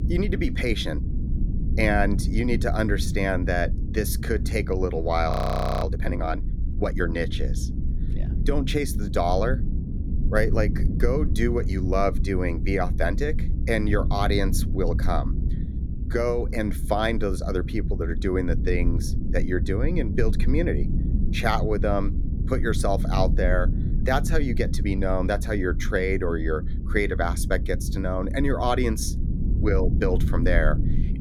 you need to be patient and you need to understand that this could take a little while depending on what your niche is yeah don't chase the dollar right like go do what you love doing be authentic and your audience will come go and find those other people that are doing the things that you're doing and build community chat with them put yourself out there that's how you get to be known that's how your trade or your creative aspect gets to know and your audience will build from there